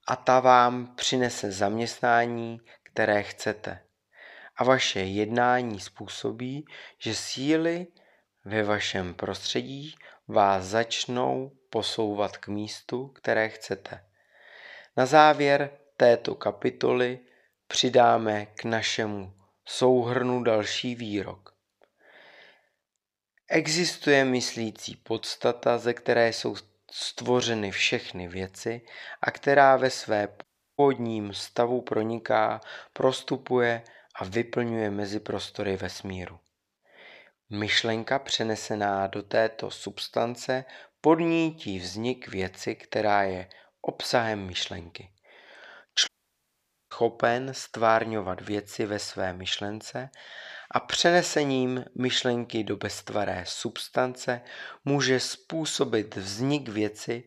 a ta vám přinese zaměstnání, které chcete. A vaše jednání způsobí, že síly ve vašem prostředí vás začnou posouvat k místu, které chcete. Na závěr této kapitoly přidáme k našemu souhrnu další výrok. Existuje myslící podstata, ze které jsou stvořeny všechny věci a která ve své původním stavu proniká, prostupuje. A vyplňuje mezi prostory vesmíru. Myšlenka přenesená do této substance podnítí vznik věci, která je obsahem myšlenky. Člověk schopen stvárňovat věci ve své myšlence a přenesením myšlenky do beztvaré substance může způsobit vznik věci,